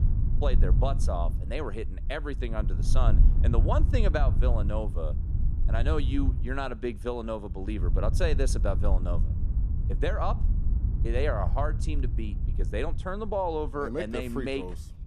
played their butts off and they were hitting everything under the sun. And the one thing about Villanova, and I know you you're not a big Villanova believer, but I'll say this about Villanova. If they're up, they are a hard team to beat because they don't turn the ball over and they make, and their they make